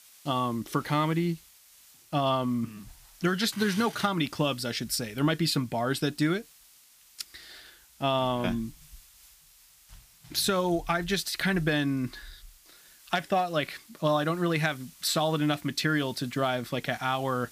um, for comedy. Um, mm. There are just, there's no comedy clubs, I should say. There might be some bars that do it. Um, okay. So I've just kind of been, I've thought like, well, I don't really have solid enough material to drive like an hour